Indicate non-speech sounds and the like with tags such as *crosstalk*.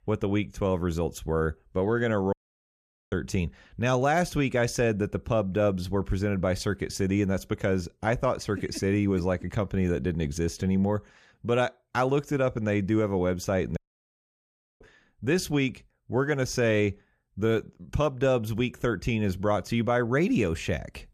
what the week twelve results were, but we're gonna roll thirteen. Now, last week I said that the pub dubs were presented by Circuit City, and that's because I thought Circuit *laughs* City was like a company that didn't exist anymore. But I, I looked it up and they do have a website and they're this week we're gonna say the pub dubs week thirteen is brought to you by Radio Shack.